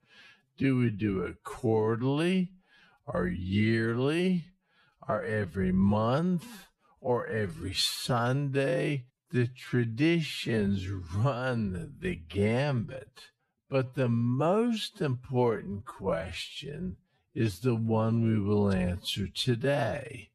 Do we do it quarterly, or yearly, or every month, or every Sunday? The traditions run the gambit. But the most important question is the one we will answer today,